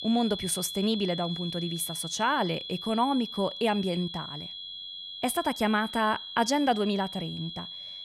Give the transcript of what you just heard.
un mondo più sostenibile da un punto di vista sociale, economico e ambientale. È stata chiamata Agenda 2030